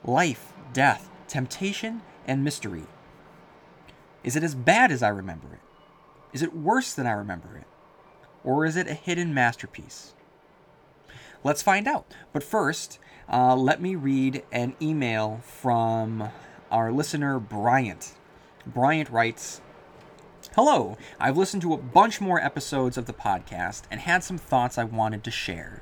life, death, temptation, and mystery. Is it as bad as I remember it? Is it worse than I remember it? Or is it a hidden masterpiece? Let's find out. But first, uh, let me read an email from our listener, Bryant. Bryant writes, Hello, I've listened to a bunch more episodes of the podcast and had some thoughts I wanted to share.